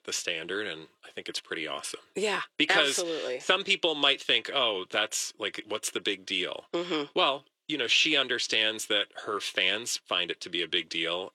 the standard and I think it's pretty awesome. Yeah. Because absolutely. some people might think, "Oh, that's like what's the big deal?" Mm-hmm. Well, you know she understands that her fans find it to be a big deal